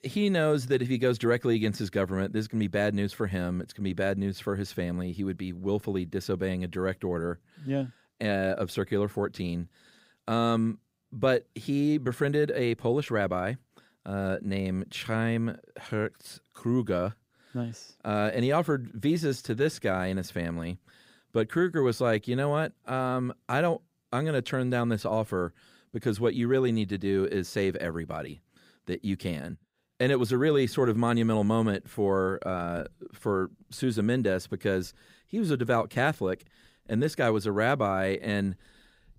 he knows that if he goes directly against his government, this is going to be bad news for him. It's going to be bad news for his family. He would be willfully disobeying a direct order Yeah. Uh, of Circular 14. Um, but he befriended a Polish rabbi uh, named Chaim Herz Kruger. Nice. Uh, and he offered visas to this guy and his family. But Kruger was like, "You know what? Um, I don't, I'm going to turn down this offer because what you really need to do is save everybody that you can." And it was a really sort of monumental moment for, uh, for Susan Mendes, because he was a devout Catholic, and this guy was a rabbi, and